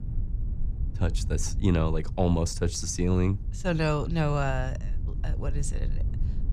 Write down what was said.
touch this you know like almost touch the ceiling so no no uh what is it a